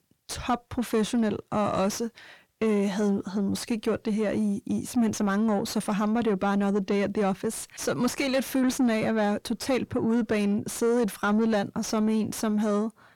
top professionel og også øh, havde, havde, måske gjort det her i, i så mange år, så for ham var det jo bare noget day at the office. Så måske lidt følelsen af at være totalt på udebane, sidde i et fremmed land, og så med en, som havde,